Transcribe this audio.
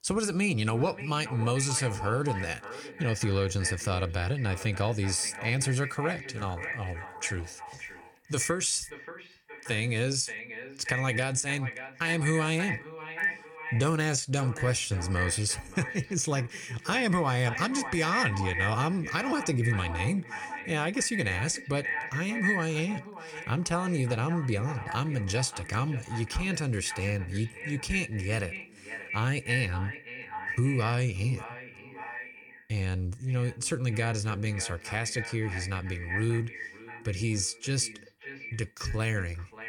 So what does it mean? You know, what might Moses have heard in that? You know, theologians have thought about it, and I think all these answers are correct and all, all truth. The first thing is, it's kind of like God saying, "I am who I am." Don't ask dumb questions, Moses. it's like I am who I am. I'm just beyond, you know. I'm. I don't have to give you my name. Yeah, I guess you can ask, but I am who I am. I'm telling you that I'm beyond. I'm majestic. I'm. You can't understand me. You, you can't get it. I am, who I am. And you know, certainly God is not being sarcastic here. He's not being rude, but he's just declaring